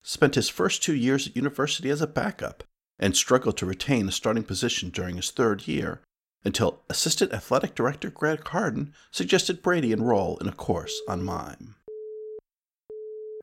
spent his first two years at university as a backup and struggled to retain a starting position during his third year until Assistant Athletic Director Greg Carden suggested Brady enroll in a course on mime